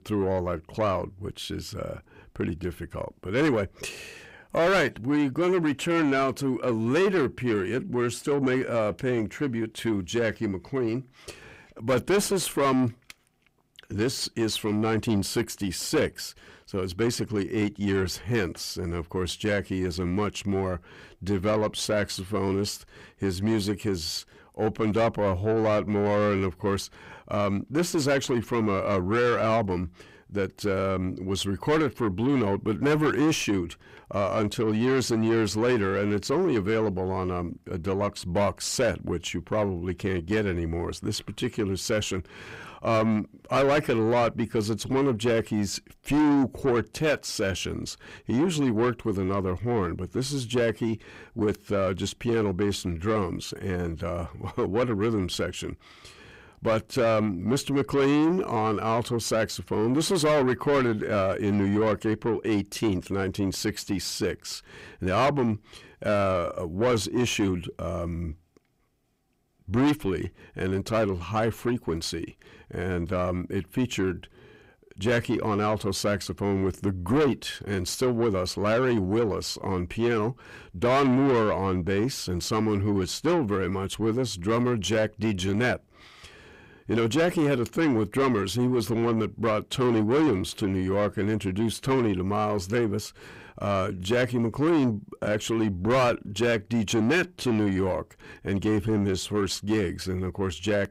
through all that cloud, which is uh pretty difficult. But anyway, all right. We're going to return now to a later period. We're still ma- uh, paying tribute to Jackie McLean, but this is from this is from 1966. So it's basically eight years hence, and of course Jackie is a much more developed saxophonist. His music is. Opened up a whole lot more, and of course, um, this is actually from a, a rare album that um, was recorded for Blue Note but never issued uh, until years and years later. And it's only available on a, a deluxe box set, which you probably can't get anymore. This particular session, um, I like it a lot because it's one of Jackie's few quartet sessions. He usually worked with another horn, but this is Jackie. With uh, just piano, bass, and drums. And uh, what a rhythm section. But um, Mr. McLean on alto saxophone. This was all recorded uh, in New York, April 18th, 1966. And the album uh, was issued um, briefly and entitled High Frequency. And um, it featured. Jackie on alto saxophone with the great and still with us Larry Willis on piano, Don Moore on bass, and someone who is still very much with us drummer Jack DeJohnette. You know, Jackie had a thing with drummers. He was the one that brought Tony Williams to New York and introduced Tony to Miles Davis. Uh, Jackie McLean actually brought Jack DeJohnette to New York and gave him his first gigs, and of course,